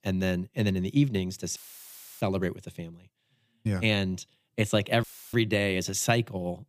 And then and then in the evenings to celebrate with the family. Yeah. And it's like every day is a cycle